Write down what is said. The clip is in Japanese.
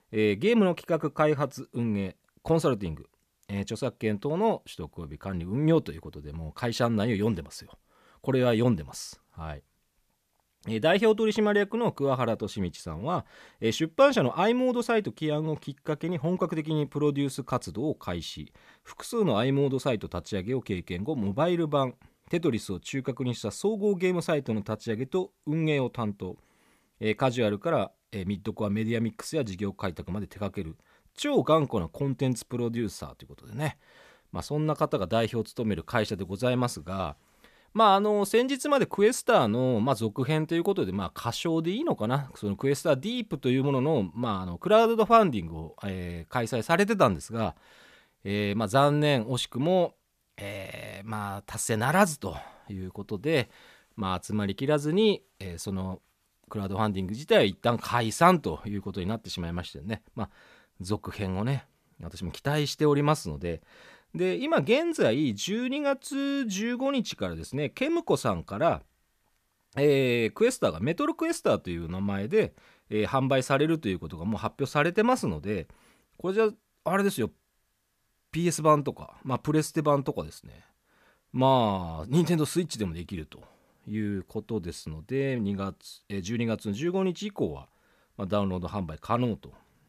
えー、ゲームの企画開発運営、コンサルティング、えー、著作権等の取得予備管理運用ということで、もう会社の内容を読んでますよ。これは読んでます。はい。代表取締役の桑原敏道さんは出版社の i モードサイト起案をきっかけに本格的にプロデュース活動を開始複数の i モードサイト立ち上げを経験後モバイル版テトリスを中核にした総合ゲームサイトの立ち上げと運営を担当カジュアルからミッドコアメディアミックスや事業開拓まで手掛ける超頑固なコンテンツプロデューサーということでね、まあ、そんな方が代表を務める会社でございますがまあ、あの先日までクエスターのまあ続編ということで歌唱でいいのかなそのクエスターディープというものの,まああのクラウドファンディングを開催されてたんですがまあ残念惜しくもまあ達成ならずということでまあ集まりきらずにそのクラウドファンディング自体は一旦解散ということになってしまいましてねまあ続編をね私も期待しておりますので。で今現在12月15日からですね、ケムコさんから、えー、クエスターがメトロクエスターという名前で、えー、販売されるということがもう発表されてますので、これじゃあれですよ、PS 版とか、まあ、プレステ版とかですね、まあ、ニンテンドスイッチでもできるということですので、2月えー、12月の15日以降は、まあ、ダウンロード販売可能と